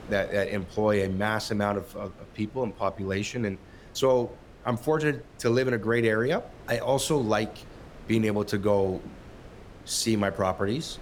that, that employ a mass amount of, of, of people and population. And so I'm fortunate to live in a great area. I also like being able to go see my properties,